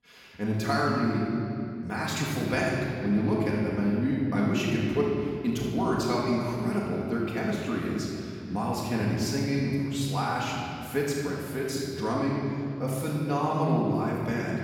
an entirely masterful band when you look at it. I mean, you, I wish you could put into words how incredible their chemistry is. Miles Kennedy singing, of course, Slash and Fitz, Brent Fitz is drumming, a phenomenal live band,